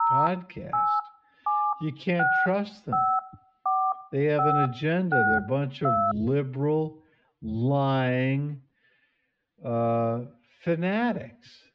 podcast. You can't trust them. They have an agenda. They're a bunch of liberal, lying, uh, fanatics.